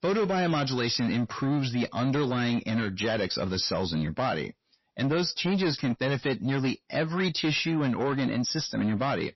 photobiomodulation improves the underlying energetics of the cells in your body. And those changes can benefit nearly every tissue and organ and system in your body.